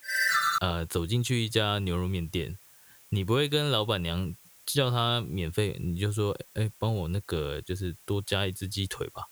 呃走进去一家牛肉面店，你不会跟老板娘叫他免费，你就说哎、欸，帮我那个就是多加一只鸡腿吧。嗯